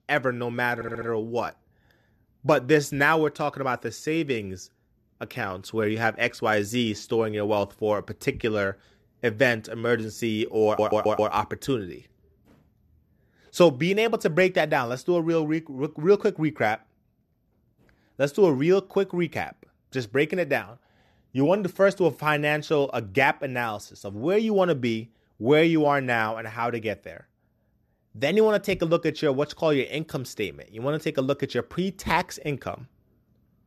ever, no matter what but this now we're talking about the savings accounts where you have xyz storing your wealth for a particular event emergency or opportunity so being able to break that down let's do a real, real, real quick recap let's do a real quick recap just breaking it down you want to first do a financial a gap analysis of where you want to be where you are now and how to get there then you want to take a look at your what's you called your income statement. You want to take a look at your pre-tax income.